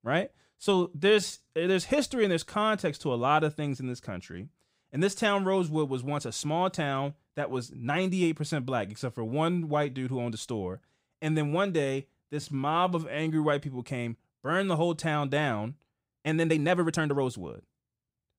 right so there's there's history and there's context to a lot of things in this country and this town rosewood was once a small town that was 98% black except for one white dude who owned a store and then one day this mob of angry white people came burned the whole town down and then they never returned to rosewood